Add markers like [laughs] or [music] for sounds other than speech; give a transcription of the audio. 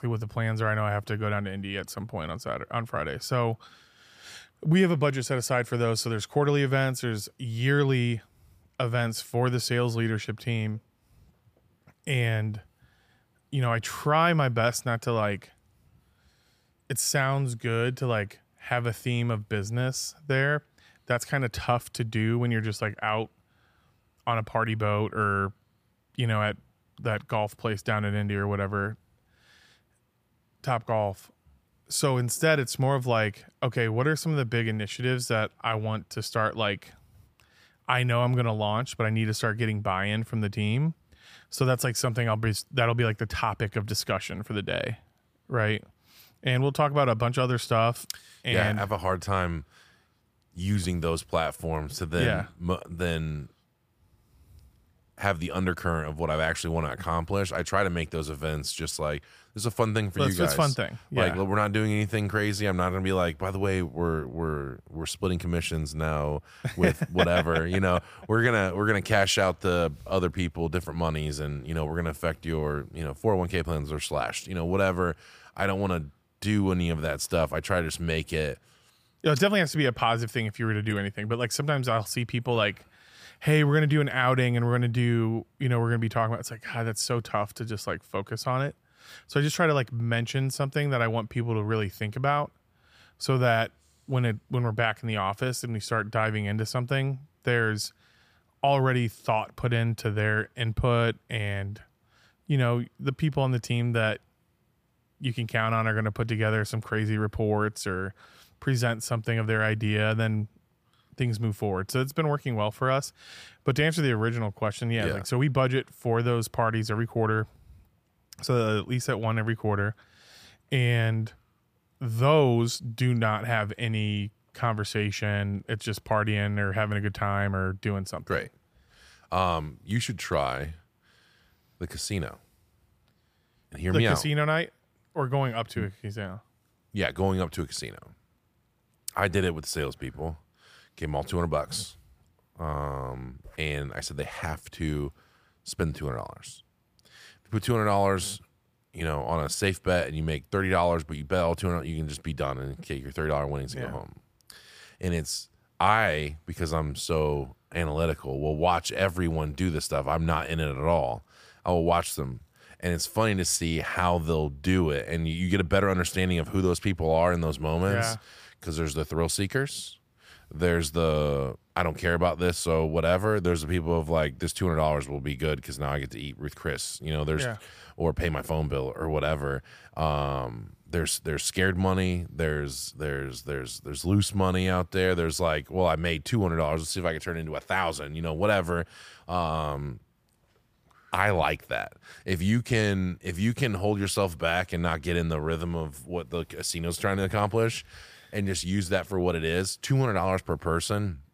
what the plans are I know I have to go down to India at some point on Saturday on Friday so we have a budget set aside for those so there's quarterly events there's yearly events for the sales leadership team and you know I try my best not to like it sounds good to like have a theme of business there that's kind of tough to do when you're just like out on a party boat or you know at that golf place down in India or whatever. Top golf. So instead, it's more of like, okay, what are some of the big initiatives that I want to start? Like, I know I'm going to launch, but I need to start getting buy in from the team. So that's like something I'll be, that'll be like the topic of discussion for the day. Right. And we'll talk about a bunch of other stuff. And yeah. I have a hard time using those platforms to then, yeah. m- then have the undercurrent of what I've actually want to accomplish. I try to make those events just like, this is a fun thing for That's, you guys. It's a fun thing. Yeah. Like we're not doing anything crazy. I'm not going to be like, by the way, we're, we're, we're splitting commissions now with whatever, [laughs] you know, we're going to, we're going to cash out the other people, different monies. And you know, we're going to affect your, you know, 401k plans are slashed, you know, whatever. I don't want to do any of that stuff. I try to just make it. You know, it definitely has to be a positive thing if you were to do anything, but like sometimes I'll see people like, Hey, we're gonna do an outing, and we're gonna do. You know, we're gonna be talking about. It's like, God, that's so tough to just like focus on it. So I just try to like mention something that I want people to really think about, so that when it when we're back in the office and we start diving into something, there's already thought put into their input, and you know, the people on the team that you can count on are gonna put together some crazy reports or present something of their idea, then. Things move forward. So it's been working well for us. But to answer the original question, yeah. yeah. Like, so we budget for those parties every quarter. So at least at one every quarter. And those do not have any conversation. It's just partying or having a good time or doing something. Great. Um, you should try the casino. And hear the me out. The casino night or going up to a casino? Yeah, going up to a casino. I did it with the salespeople them all 200 bucks. Um, and I said they have to spend $200. You put $200, you know, on a safe bet and you make $30, but you bet all 200, you can just be done and take your $30 winnings and yeah. go home. And it's I because I'm so analytical, will watch everyone do this stuff. I'm not in it at all. I'll watch them and it's funny to see how they'll do it and you get a better understanding of who those people are in those moments because yeah. there's the thrill seekers. There's the I don't care about this, so whatever. There's the people of like this two hundred dollars will be good because now I get to eat Ruth Chris, you know. There's yeah. or pay my phone bill or whatever. Um, there's there's scared money. There's there's there's there's loose money out there. There's like well I made two hundred dollars. Let's see if I can turn it into a thousand. You know whatever. Um, I like that. If you can if you can hold yourself back and not get in the rhythm of what the casino is trying to accomplish. And just use that for what it is. Two hundred dollars per person